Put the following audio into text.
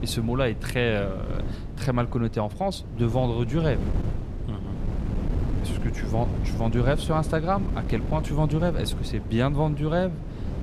et ce mot-là est très euh, très mal connoté en France, de vendre du rêve. Mmh. Est-ce que tu vends tu vends du rêve sur Instagram À quel point tu vends du rêve Est-ce que c'est bien de vendre du rêve